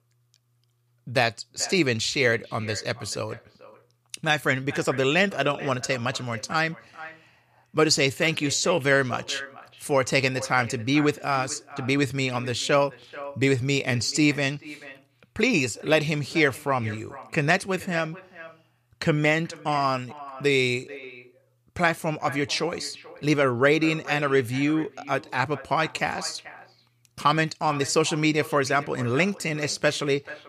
That Stephen shared on this episode. My friend, because of the length, I don't want to take much more time, but to say thank you so very much for taking the time to be with us, to be with me on the show, be with me and Stephen. Please let him hear from you. Connect with him, comment on the platform of your choice, leave a rating and a review at Apple Podcast comment on the social media for example in linkedin especially